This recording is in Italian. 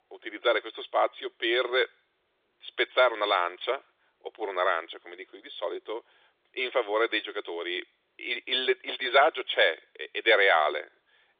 utilizzare questo spazio per spezzare una lancia, oppure un'arancia, come dico io di solito, in favore dei giocatori. Il, il, il disagio c'è ed è reale,